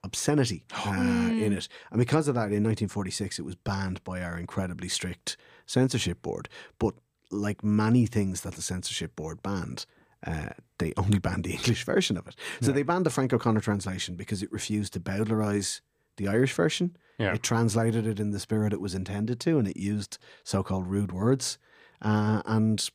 obscenity uh, mm. in it. And because of that, in 1946, it was banned by our incredibly strict censorship board. But like many things that the censorship board banned, uh, they only banned the English version of it. So yeah. they banned the Frank O'Connor translation because it refused to bowdlerize the Irish version. Yeah. It translated it in the spirit it was intended to, and it used so-called rude words. Uh, and